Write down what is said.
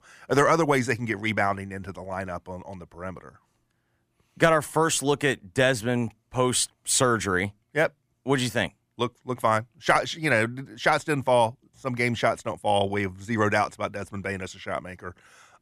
are there other ways they can get rebounding into the lineup on, on the perimeter? Got our first look at Desmond post surgery. Yep. What do you think? Look, look fine. Shot, you know, shots didn't fall. Some game shots don't fall. We have zero doubts about Desmond Bain as a shot maker.